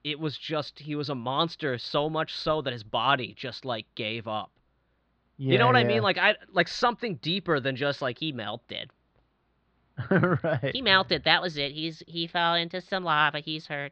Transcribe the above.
it was just he was a monster so much so that his body just like gave up yeah, you know what yeah. i mean like i like something deeper than just like he melted right he melted that was it he's he fell into some lava he's